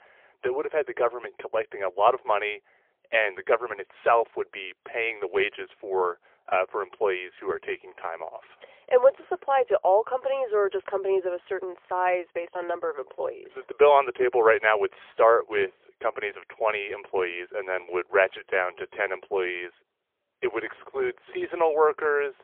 that would have had the government collecting a lot of money and the government itself would be paying the wages for uh, for employees who are taking time off, and would this apply to all companies or just companies of a certain size based on number of employees? The, the bill on the table right now would start with companies of twenty employees and then would ratchet down to ten employees. It would exclude seasonal workers,